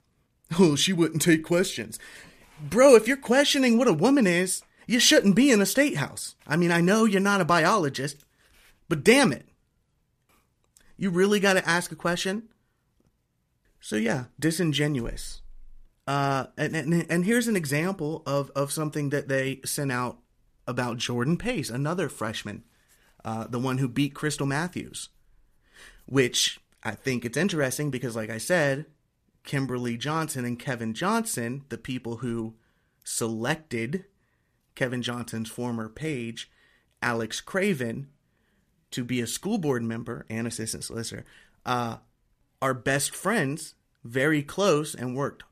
Oh, she wouldn't take questions. Bro, if you're questioning what a woman is, you shouldn't be in a state house. I mean, I know you're not a biologist, but damn it. You really got to ask a question. So, yeah, disingenuous. Uh, and, and, and here's an example of, of something that they sent out about Jordan Pace, another freshman, uh, the one who beat Crystal Matthews, which I think it's interesting because, like I said, Kimberly Johnson and Kevin Johnson, the people who selected Kevin Johnson's former page, Alex Craven, to be a school board member and assistant solicitor, uh, are best friends, very close and worked